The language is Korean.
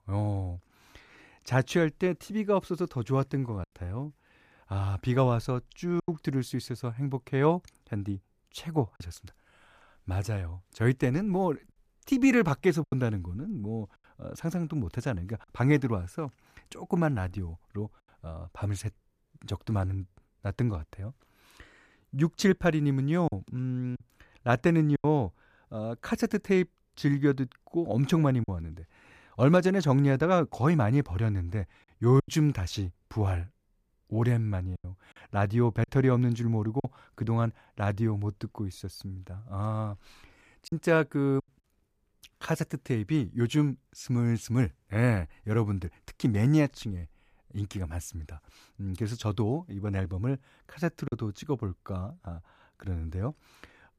어. 자취할 때 TV가 없어서 더 좋았던 것 같아요. 아, 비가 와서 쭉 들을 수 있어서 행복해요. 현디, 최고 하셨습니다. 맞아요. 저희 때는 뭐, TV를 밖에서 본다는 거는 뭐, 어, 상상도 못하잖아요 그러니까 방에 들어와서 조그만 라디오로 어, 밤을 샜 적도 많았던 것 같아요 6 7 8이님은요 음, 라떼는요 어, 카세트 테이프 즐겨 듣고 엄청 많이 모았는데 얼마 전에 정리하다가 거의 많이 버렸는데 요즘 다시 부활 오랜만이에요 라디오 배터리 없는 줄 모르고 그동안 라디오 못 듣고 있었습니다 아, 진짜 그 카세트 테이프이 요즘 스물스물 예, 여러분들 특히 매니아층에 인기가 많습니다. 음, 그래서 저도 이번 앨범을 카세트로도 찍어볼까 아, 그러는데요.